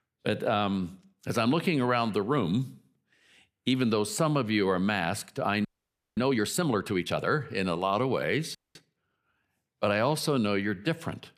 But um, as I'm looking around the room, even though some of you are masked, I know you're similar to each other in a lot of ways but i also know you're different